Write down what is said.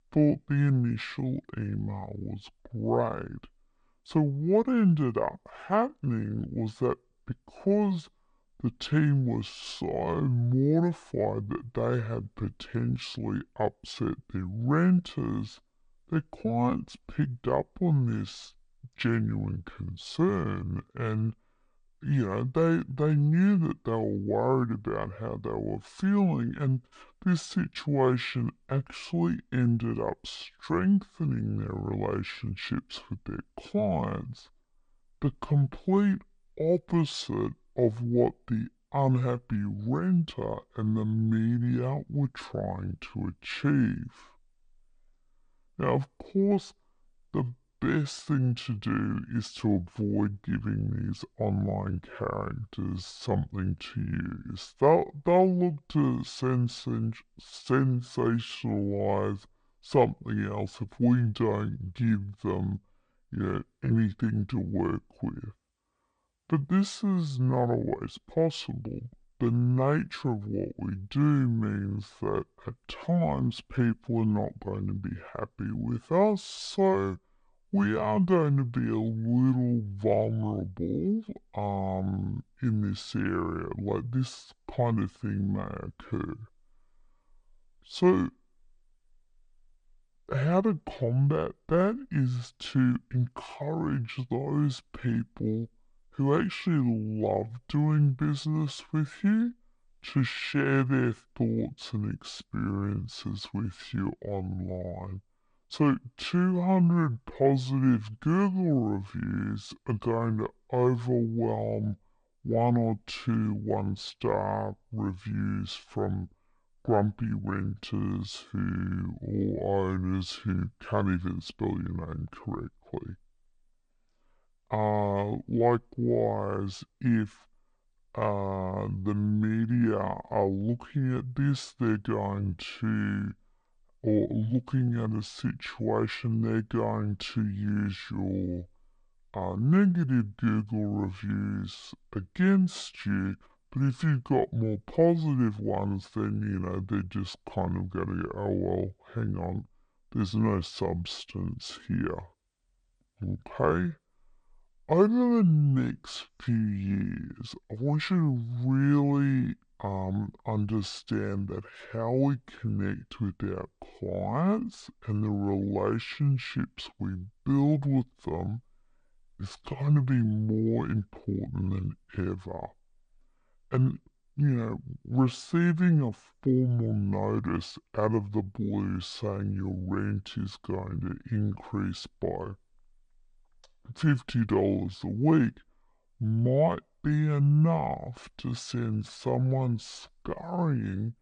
thought the initial email was great so what ended up happening was that because the team was so mortified that they had potentially upset their renters their clients picked up on this genuine concern and you know they they knew that they were worried about how they were feeling and this situation actually ended up strengthening their relationships with their clients the complete opposite of what the unhappy renter and the media were trying to achieve now of course the best thing to do is to avoid giving these online characters something to use. They'll, they'll look to sens- sensationalise something else if we don't give them, you know, anything to work with. But this is not always possible. The nature of what we do means that at times people are not going to be happy with us. So we are going to be a little vulnerable um, in this area. Like this kind of thing may occur. So how to combat that is to encourage those people. Who actually love doing business with you to share their thoughts and experiences with you online. So, two hundred positive Google reviews are going to overwhelm one or two one-star reviews from grumpy renters who or owners who can't even spell your name correctly. Uh, likewise, if uh, the media are looking at this, they're going to or looking at a situation, they're going to use your. Uh, negative Google reviews against you, but if you've got more positive ones, then you know they're just kind of going to go, Oh, well, hang on, there's no substance here. Okay, over the next few years, I want you to really um, understand that how we connect with our clients and the relationships we build with them is going to be more important than ever. And you know, receiving a formal notice out of the blue saying your rent is going to increase by $50 a week. Might be enough to send someone scurrying